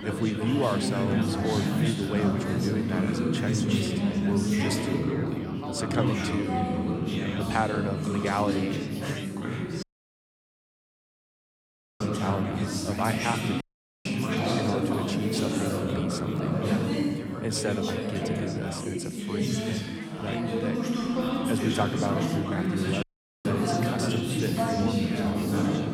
if we view ourselves or view the way in which we're doing that as a checklist we're just succumbing to the pattern of legality mentality right. of I have to do in order to achieve something or be something instead of I get to do this and it's a freeing thing. That that as we talk about it through Matthew eleven, that it's custom fit for me.